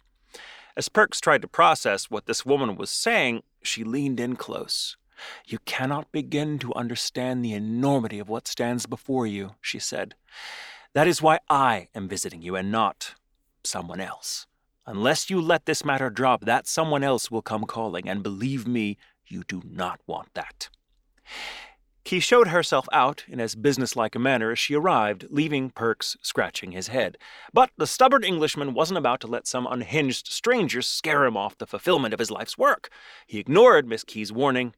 As Perks tried to process what this woman was saying, she leaned in close. You cannot begin to understand the enormity of what stands before you, she said. That is why I am visiting you and not... Someone else. Unless you let this matter drop, that someone else will come calling, and believe me, you do not want that. Key showed herself out in as businesslike a manner as she arrived, leaving Perks scratching his head. But the stubborn Englishman wasn't about to let some unhinged stranger scare him off the fulfillment of his life's work. He ignored Miss Key's warning